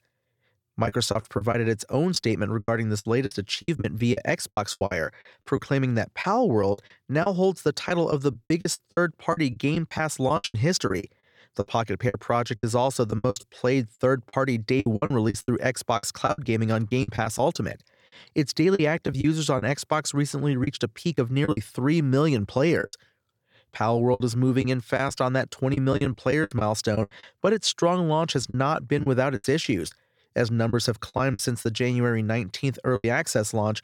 Microsoft provided its own statement regarding this latest achievement via Xbox Wire, proclaiming that PAL World now holds the title of the biggest third party Game Pass launch in history. The Pocket Pair project is also the most played third party day one release through Xbox Cloud Gaming on Game Pass Ultimate. Its daily active users on Xbox recently reached a peak of nearly 3 million players. Palworld is moving in fast on that 20 million players milestone, but its strong launch has not been without its issues. As numbers have climbed since the January 19th early access launch,